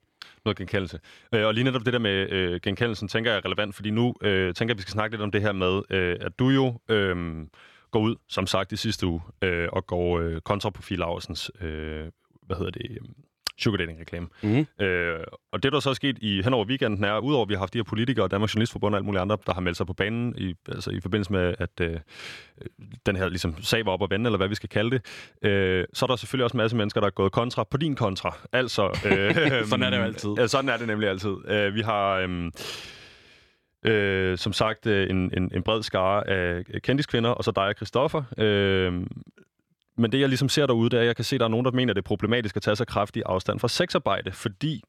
Noget genkendelse. Uh, og lige netop det der med uh, genkendelsen, tænker jeg er relevant, fordi nu uh, tænker jeg, vi skal snakke lidt om det her med, uh, at du jo uh, går ud, som sagt i sidste uge, uh, og går uh, kontraprofil af uh, Hvad hedder det? Sugar mm. Æh, og det, der er så er sket i hen over weekenden, er, udover vi har haft de her politikere, Danmark Journalistforbund og alt muligt andet, der har meldt sig på banen i, altså, i forbindelse med, at, at, at den her ligesom, sag var op og vende, eller hvad vi skal kalde det, øh, så er der selvfølgelig også en masse mennesker, der er gået kontra på din kontra. Altså, øh, øh, sådan er det jo altid. Ja, sådan er det nemlig altid. Æh, vi har, øh, øh, som sagt, øh, en, en, en bred skare af kvinder og så dig og Christoffer. Øh, men det jeg ligesom ser derude det er, at jeg kan se, at der er nogen, der mener, at det er problematisk at tage så kraftig afstand fra sexarbejde, fordi